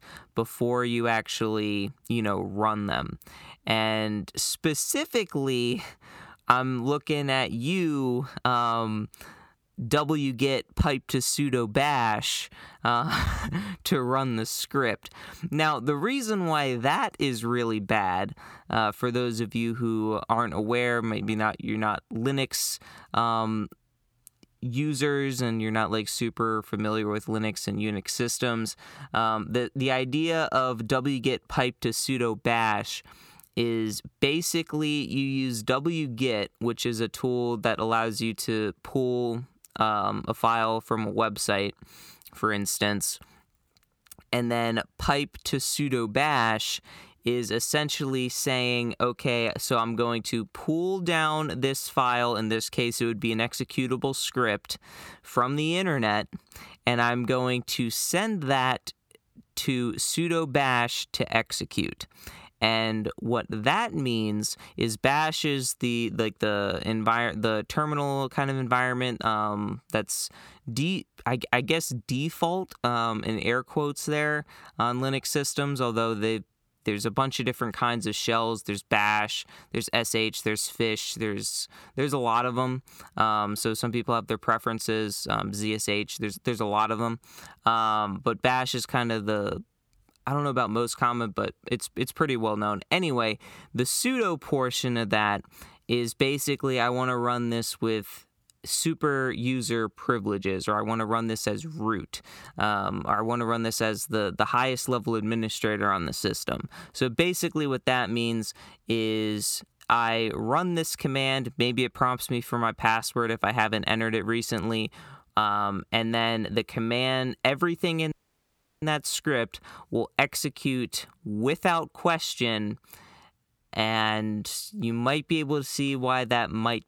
before you actually, you know, run them. And specifically, I'm looking at you, um, wget piped to sudo bash uh, to run the script. Now, the reason why that is really bad, uh, for those of you who aren't aware, maybe not you're not Linux um, users and you're not like super familiar with Linux and Unix systems, um, the, the idea of wget pipe to sudo bash is basically you use wget, which is a tool that allows you to pull um, a file from a website, for instance. And then pipe to sudo bash is essentially saying, okay, so I'm going to pull down this file, in this case, it would be an executable script from the internet, and I'm going to send that to sudo bash to execute. And what that means is Bash is the like the environment, the terminal kind of environment um, that's d de- I, I guess default um, in air quotes there on Linux systems. Although they, there's a bunch of different kinds of shells. There's Bash. There's sh. There's fish. There's there's a lot of them. Um, so some people have their preferences. Um, Zsh. There's there's a lot of them. Um, but Bash is kind of the I don't know about most common, but it's it's pretty well known. Anyway, the pseudo portion of that is basically I want to run this with super user privileges, or I want to run this as root, um, or I want to run this as the the highest level administrator on the system. So basically, what that means is I run this command. Maybe it prompts me for my password if I haven't entered it recently. Um, and then the command, everything in that script will execute without question. And you might be able to see why that might